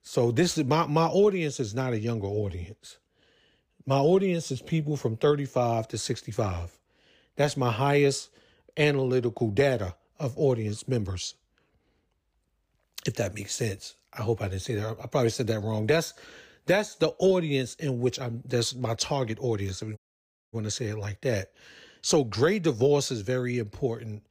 So this is my, my audience is not a younger audience. My audience is people from 35 to 65. That's my highest analytical data of audience members. If that makes sense. I hope I didn't say that. I probably said that wrong. That's that's the audience in which I'm that's my target audience, if you want to say it like that. So great divorce is very important